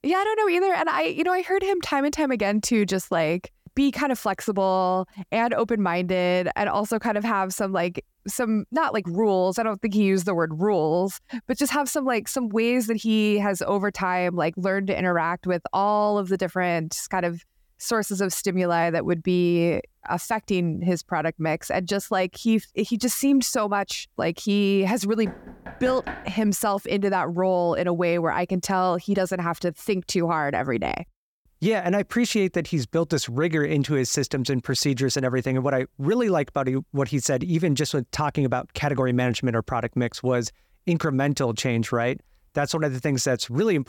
Yeah, I don't know either. And I, you know, I heard him time and time again to just like be kind of flexible and open-minded and also kind of have some like some not like rules I don't think he used the word rules but just have some like some ways that he has over time like learned to interact with all of the different kind of sources of stimuli that would be affecting his product mix and just like he he just seemed so much like he has really built himself into that role in a way where I can tell he doesn't have to think too hard every day yeah, and I appreciate that he's built this rigor into his systems and procedures and everything. And what I really like about what he said, even just with talking about category management or product mix, was incremental change, right? That's one of the things that's really